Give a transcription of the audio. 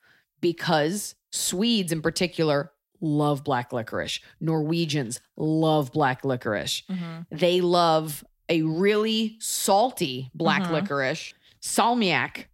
because Swedes in particular love black licorice. Norwegians love black licorice. Mm-hmm. They love a really salty black mm-hmm. licorice, Salmiak